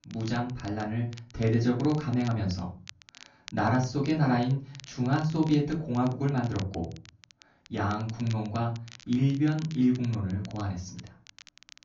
무장 반란을 대대적으로 감행하면서 나라 속의 나라인 중화소비에트공화국을 만들었고 양국론과 일변 일국론을 고안했습니다.